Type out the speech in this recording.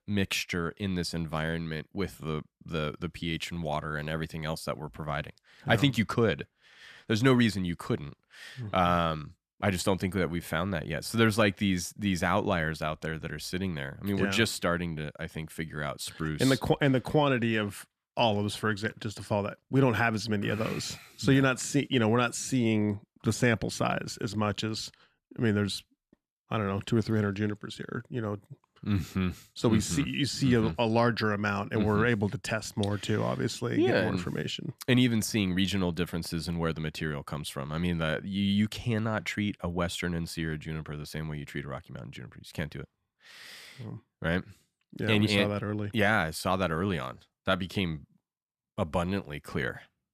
mixture in this environment with the the the pH and water and everything else that we're providing. You know? I think you could. There's no reason you couldn't. Mm-hmm. Um, i just don't think that we've found that yet so there's like these these outliers out there that are sitting there i mean yeah. we're just starting to i think figure out spruce and the and the quantity of olives, for example just to follow that we don't have as many of those so yeah. you're not seeing you know we're not seeing the sample size as much as i mean there's i don't know two or three hundred junipers here you know Mm-hmm. So mm-hmm. we see you see mm-hmm. a, a larger amount, and mm-hmm. we're able to test more too. Obviously, and yeah. get more information, and even seeing regional differences in where the material comes from. I mean, that you, you cannot treat a western and Sierra juniper the same way you treat a Rocky Mountain juniper. You just can't do it, oh. right? Yeah, and we you, saw and, that early. Yeah, I saw that early on. That became abundantly clear.